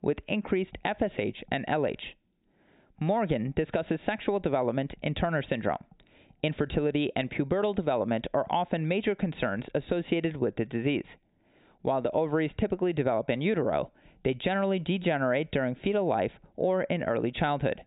with increased FSH and LH. Morgan discusses sexual development in Turner syndrome. Infertility and pubertal development are often major concerns associated with the disease. While the ovaries typically develop in utero, they generally degenerate during fetal life or in early childhood.